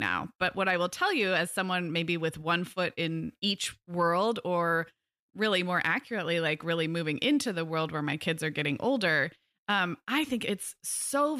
now. But what I will tell you, as someone maybe with one foot in each world, or really more accurately, like really moving into the world where my kids are getting older. Um, i think it's so